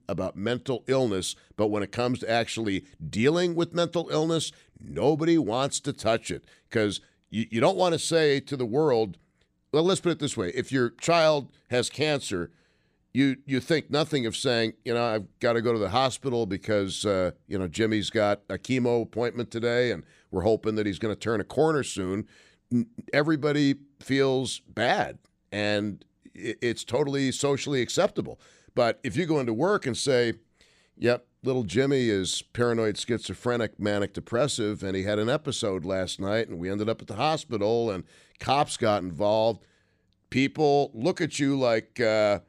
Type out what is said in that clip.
about mental illness. But when it comes to actually dealing with mental illness, nobody wants to touch it because you, you don't want to say to the world, well, let's put it this way if your child has cancer, you, you think nothing of saying, you know, I've got to go to the hospital because, uh, you know, Jimmy's got a chemo appointment today and we're hoping that he's going to turn a corner soon. Everybody feels bad and it's totally socially acceptable. But if you go into work and say, yep, little Jimmy is paranoid, schizophrenic, manic, depressive, and he had an episode last night and we ended up at the hospital and cops got involved, people look at you like, uh,